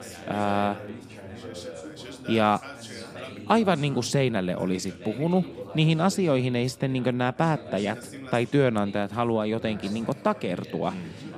Ja aivan niin kuin seinälle olisit puhunut. Niihin asioihin ei sitten niin nämä päättäjät tai työnantajat halua jotenkin niin takertua.